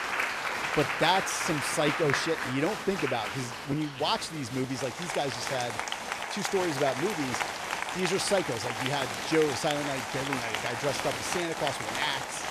But that's some psycho shit that you don't think about. Because when you yeah. watch these movies, like these guys just had two stories about movies, these are psychos. Like you had Joe Silent Night, Deadly Night, a guy dressed up as Santa Claus with an axe.